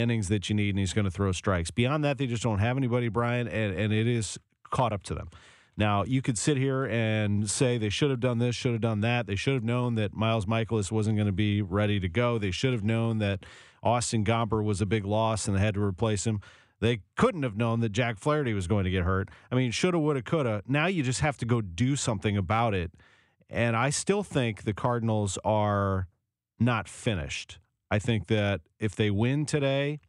that you need and he's going to throw strikes beyond that they just don't have anybody brian and, and it is caught up to them now you could sit here and say they should have done this should have done that they should have known that miles michaelis wasn't going to be ready to go they should have known that Austin Gomper was a big loss and they had to replace him. They couldn't have known that Jack Flaherty was going to get hurt. I mean, shoulda, woulda, coulda. Now you just have to go do something about it. And I still think the Cardinals are not finished. I think that if they win today